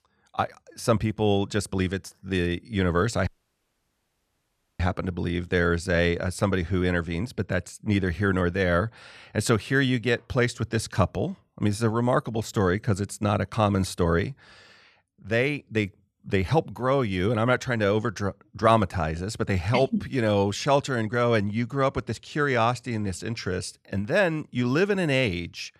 i some people just believe it's the universe. I happen to believe there's a, a somebody who intervenes, but that's neither here nor there. And so here you get placed with this couple. I mean, it's a remarkable story because it's not a common story. They they they help grow you, and I'm not trying to over dramatize this, but they help you know shelter and grow, and you grow up with this curiosity and this interest. And then you live in an age